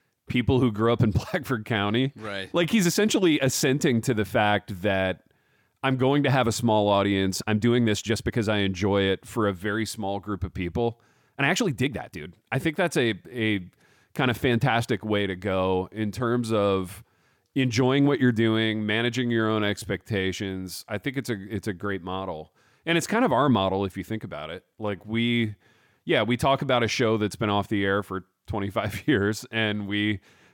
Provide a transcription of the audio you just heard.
people who grew up in blackford county right like he's essentially assenting to the fact that i'm going to have a small audience i'm doing this just because i enjoy it for a very small group of people and i actually dig that dude i think that's a, a kind of fantastic way to go in terms of Enjoying what you're doing, managing your own expectations. I think it's a, it's a great model and it's kind of our model. If you think about it, like we, yeah, we talk about a show that's been off the air for 25 years and we